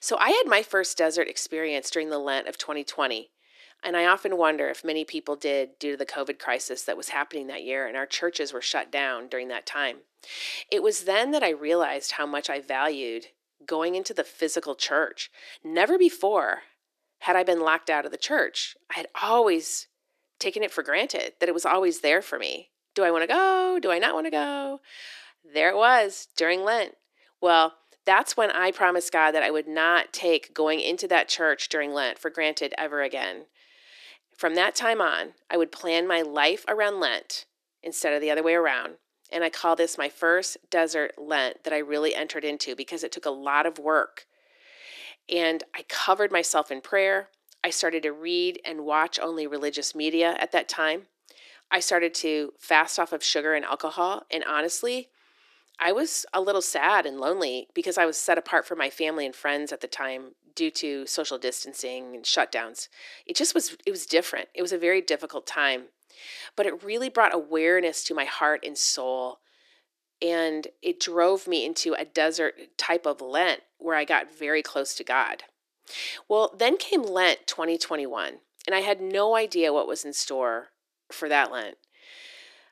So I had my first desert experience during the Lent of 2020. And I often wonder if many people did, due to the COVID crisis that was happening that year, and our churches were shut down during that time. It was then that I realized how much I valued going into the physical church. Never before had I been locked out of the church, I had always. Taking it for granted that it was always there for me. Do I want to go? Do I not want to go? There it was during Lent. Well, that's when I promised God that I would not take going into that church during Lent for granted ever again. From that time on, I would plan my life around Lent instead of the other way around. And I call this my first desert Lent that I really entered into because it took a lot of work. And I covered myself in prayer. I started to read and watch only religious media at that time. I started to fast off of sugar and alcohol, and honestly, I was a little sad and lonely because I was set apart from my family and friends at the time due to social distancing and shutdowns. It just was it was different. It was a very difficult time, but it really brought awareness to my heart and soul, and it drove me into a desert type of lent where I got very close to God. Well, then came Lent 2021, and I had no idea what was in store for that Lent.